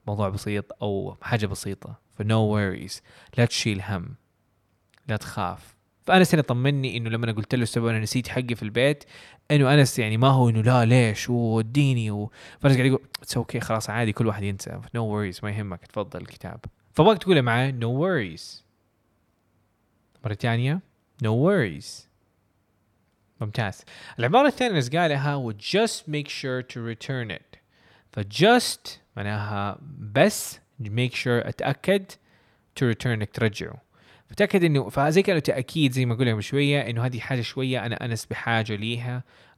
موضوع بسيط او حاجه بسيطه ف وريز no لا تشيل هم لا تخاف فأنا اللي طمني انه لما انا قلت له انا نسيت حقي في البيت انه انس يعني ما هو انه لا ليش وديني فانس قاعد يقول اتس اوكي خلاص عادي كل واحد ينسى ف نو وريز ما يهمك تفضل الكتاب فوقت تقولها معي نو وريز مره ثانيه نو وريز ممتاز العباره الثانيه اللي قالها و جست ميك شور تو ريتيرن ات ف معناها بس make sure اتاكد تو ريتيرن انك ترجعه انه فزي كانه تاكيد زي ما اقول لهم شويه انه هذه حاجه شويه انا انس بحاجه ليها